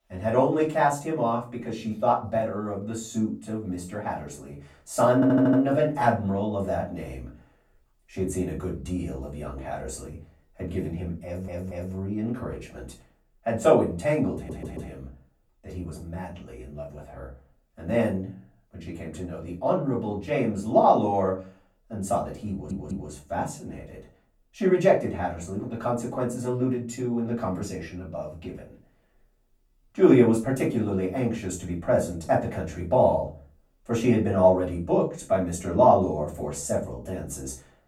and had only cast him off because she thought better of the suit of Mr. Hattersley, son of an admiral of that name. She had seen a good deal of young Hattersley, had given him every encouragement, had so entangled him that he was madly in love with her. And then, when she came to know the Honorable James Lawlor and saw that he was fascinated, she rejected Hattersley with the consequences alluded to in the conversation above given. Julia was particularly anxious to be present at the country ball, for she had been already booked by Mr. Lawlor for several dances,